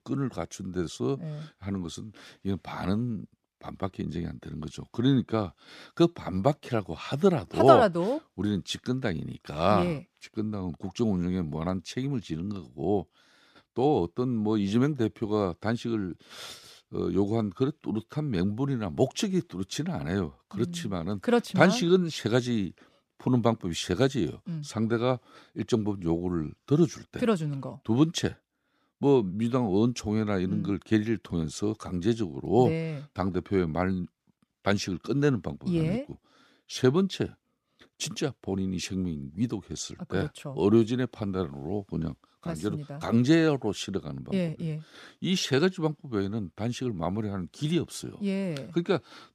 갖춘 데서 네. 하는 것은 이건 반은 반밖에 인정이 안 되는 거죠. 그러니까 그 반밖에라고 하더라도, 하더라도 우리는 집근당이니까집근당은 네. 국정운영에 무한 책임을 지는 거고 또 어떤 뭐 이재명 대표가 단식을 어, 요구한 그런 뚜렷한 명분이나 목적이 뚜렷지는 않아요. 그렇지만은 음, 그렇지만 은 단식은 세 가지, 푸는 방법이 세 가지예요. 음. 상대가 일정 부분 요구를 들어줄 때. 들어주는 거. 두 번째, 뭐 미당 의원총회나 이런 음. 걸 계리를 통해서 강제적으로 네. 당대표의 말 단식을 끝내는 방법이 예. 아니고. 세 번째, 진짜 본인이 음. 생명 위독했을 아, 때 그렇죠. 의료진의 판단으로 그냥. 강제로, 강제로 실어가는 방법이에요. 예, 예. 이세 가지 방법. 이세 가지 방법에는 단식을 마무리하는 길이 없어요. 예. 그러니까